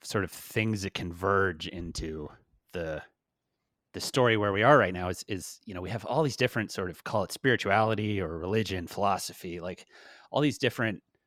sort of things that converge into the the story where we are right now is is you know we have all these different sort of call it spirituality or religion philosophy like all these different